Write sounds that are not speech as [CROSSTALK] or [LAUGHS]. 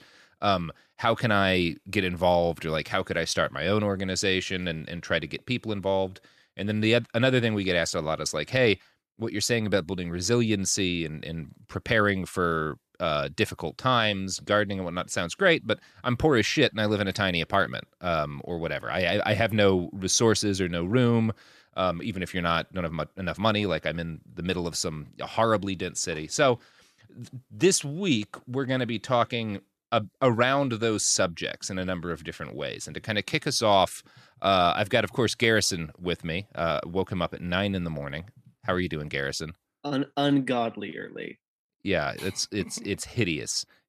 Um, how can I get involved, or like how could I start my own organization and, and try to get people involved? And then the another thing we get asked a lot is like, hey, what you're saying about building resiliency and, and preparing for uh, difficult times, gardening and whatnot sounds great, but I'm poor as shit and I live in a tiny apartment um, or whatever. I I have no resources or no room. Um, even if you're not, don't have mu- enough money, like i'm in the middle of some a horribly dense city. so th- this week we're going to be talking a- around those subjects in a number of different ways. and to kind of kick us off, uh, i've got, of course, garrison with me. Uh, woke him up at 9 in the morning. how are you doing, garrison? Un- ungodly early. yeah, it's, it's, [LAUGHS] it's hideous.